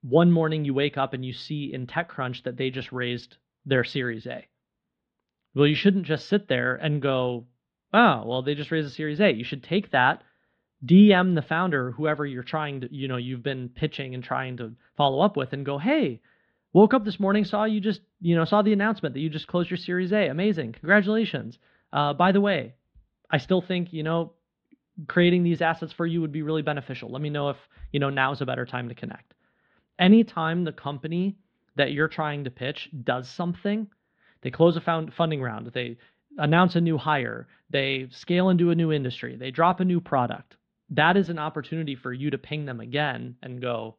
one morning you wake up and you see in TechCrunch that they just raised their Series A. Well, you shouldn't just sit there and go, oh, well, they just raised a Series A. You should take that, DM the founder, whoever you're trying to, you know, you've been pitching and trying to follow up with and go, hey, woke up this morning, saw you just, you know, saw the announcement that you just closed your Series A. Amazing. Congratulations. Uh, by the way, I still think, you know, creating these assets for you would be really beneficial. Let me know if, you know, now's a better time to connect. Anytime the company that you're trying to pitch does something, they close a found funding round, they announce a new hire, they scale into a new industry, they drop a new product. That is an opportunity for you to ping them again and go,